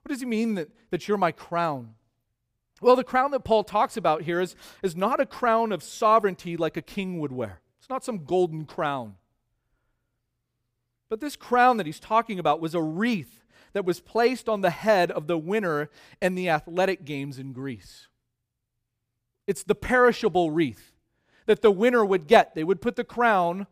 What does he mean that, that you're my crown? Well, the crown that Paul talks about here is, is not a crown of sovereignty like a king would wear, it's not some golden crown. But this crown that he's talking about was a wreath that was placed on the head of the winner in the athletic games in Greece. It's the perishable wreath that the winner would get. They would put the crown